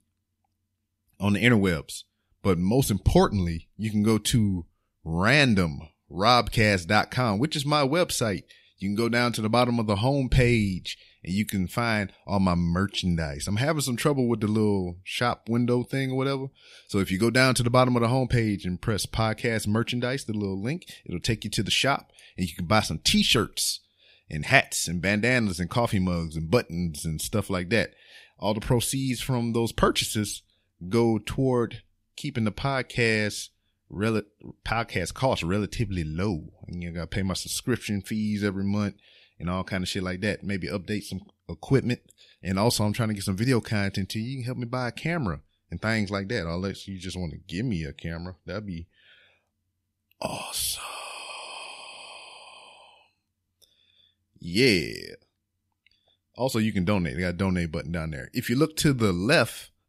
on the interwebs but most importantly you can go to randomrobcast.com which is my website you can go down to the bottom of the home page and you can find all my merchandise i'm having some trouble with the little shop window thing or whatever so if you go down to the bottom of the home page and press podcast merchandise the little link it'll take you to the shop and you can buy some t-shirts and hats and bandanas and coffee mugs and buttons and stuff like that all the proceeds from those purchases go toward Keeping the podcast rel- podcast costs relatively low, and you gotta pay my subscription fees every month, and all kind of shit like that. Maybe update some equipment, and also I'm trying to get some video content to You, you can help me buy a camera and things like that. Unless you just want to give me a camera, that'd be awesome. Yeah. Also, you can donate. Got a donate button down there. If you look to the left.